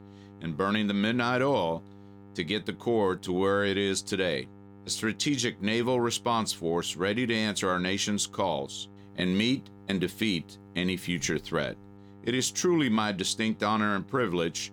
and burning the midnight oil to get the corps to where it is today a strategic naval response force ready to answer our nation's calls and meet and defeat any future threat. it is truly my distinct honor and privilege